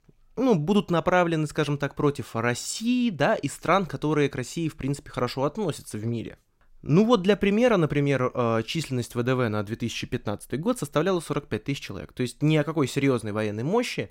ну, будут направлены, скажем так, против России, да, и стран, которые к России, в принципе, хорошо относятся в мире. Ну вот для примера, например, численность ВДВ на 2015 год составляла 45 тысяч человек. То есть ни о какой серьезной военной мощи